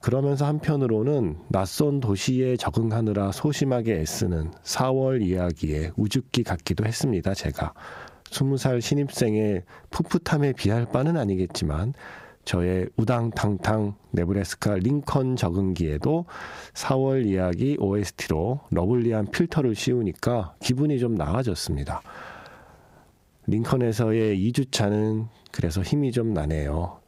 그러면서 한편으로는 낯선 도시에 적응하느라 소심하게 애쓰는 4월 이야기의 우죽기 같기도 했습니다, 제가. 20살 신입생의 풋풋함에 비할 바는 아니겠지만, 저의 우당탕탕 네브레스카 링컨 적응기에도 4월 이야기 OST로 러블리한 필터를 씌우니까 기분이 좀 나아졌습니다. 링컨에서의 2주차는 그래서 힘이 좀 나네요.